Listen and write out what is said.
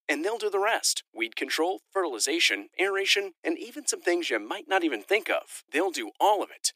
and they'll do the rest: weed control, fertilization, aeration, and even some things you might not even think of. They'll do all of it,